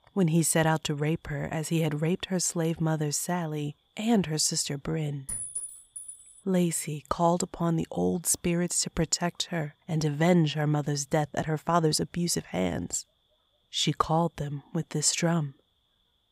when he set out to rape her as he had raped her slave mother Sally and her sister Bryn. Lacey called upon the old spirits to protect her and avenge her mother's death at her father's abusive hands. She called them with this drum,